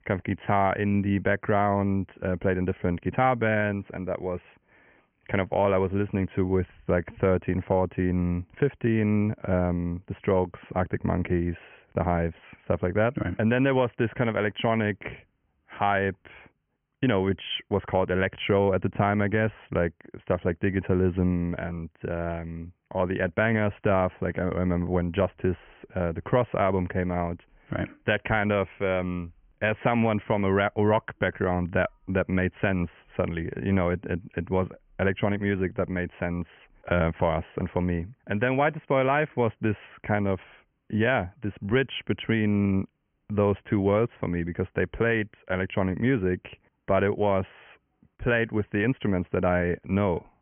of guitar indie background, uh, played in different guitar bands, and that was. Kind of all i was listening to with like 13 14 15 um the strokes arctic monkeys the hives stuff like that right. and then there was this kind of electronic hype you know which was called electro at the time i guess like stuff like digitalism and um all the ed banger stuff like i remember when justice uh, the cross album came out right that kind of um as someone from a rock background that that made sense suddenly you know it it, it was electronic music that made sense uh, for us and for me. And then White Boy Life was this kind of yeah, this bridge between those two worlds for me because they played electronic music, but it was played with the instruments that I know